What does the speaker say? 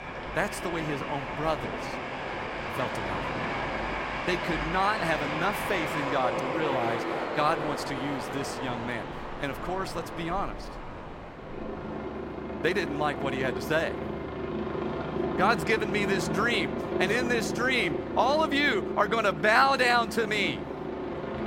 That's the way his own brothers felt about him. They could not have enough faith in God to realize God wants to use this young man. And of course, let's be honest. They didn't like what he had to say. God's given me this dream, and in this dream, all of you are going to bow down to me,